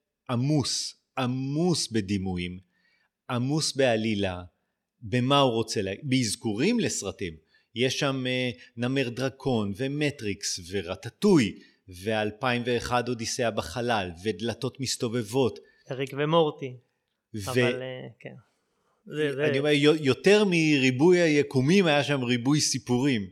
עמוס, עמוס בדימויים, עמוס בעלילה, במה הוא רוצה לה, באזכורים לסרטים. יש שם אה, נמר דרקון, ומטריקס, ורטטוי, ו-2001 אודיסאה בחלל, ודלתות מסתובבות. אריק ומורטי. ו- אבל כן, זה, אני זה, אומר, יותר מריבוי היקומים היה שם ריבוי סיפורים.